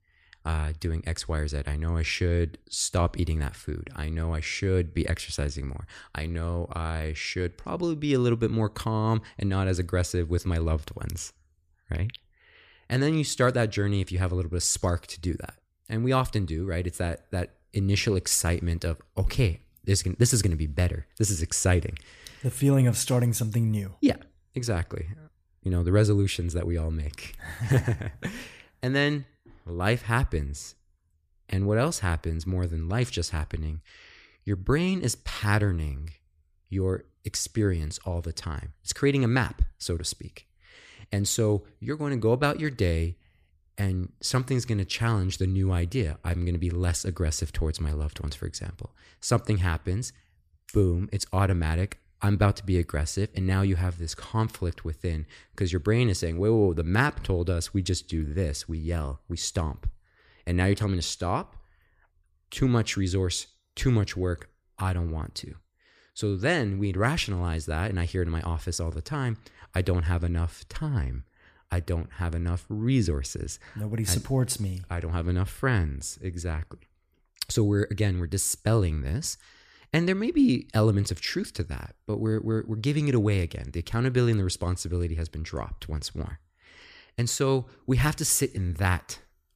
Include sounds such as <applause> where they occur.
uh, doing X, Y, or Z. I know I should stop eating that food. I know I should be exercising more. I know I should probably be a little bit more calm and not as aggressive with my loved ones. Right, and then you start that journey if you have a little bit of spark to do that, and we often do, right? It's that that initial excitement of okay, this is going to be better. This is exciting. The feeling of starting something new. Yeah, exactly. You know the resolutions that we all make, <laughs> and then life happens. And what else happens more than life just happening? Your brain is patterning your experience all the time. It's creating a map, so to speak. And so you're going to go about your day and something's going to challenge the new idea. I'm going to be less aggressive towards my loved ones, for example. Something happens, boom, it's automatic. I'm about to be aggressive. And now you have this conflict within because your brain is saying, whoa, whoa, whoa the map told us we just do this, we yell, we stomp. And now you're telling me to stop? Too much resource, too much work. I don't want to. So then we'd rationalize that. And I hear it in my office all the time. I don't have enough time. I don't have enough resources. Nobody I, supports me. I don't have enough friends. Exactly. So, we're, again, we're dispelling this. And there may be elements of truth to that, but we're, we're, we're giving it away again. The accountability and the responsibility has been dropped once more. And so, we have to sit in that